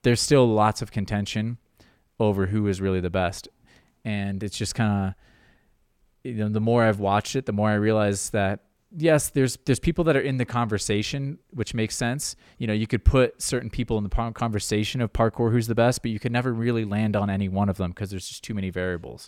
There's still lots of contention over who is really the best. And it's just kind of, you know, the more I've watched it, the more I realize that, yes, there's, there's people that are in the conversation, which makes sense. You know, you could put certain people in the par- conversation of parkour who's the best, but you could never really land on any one of them because there's just too many variables.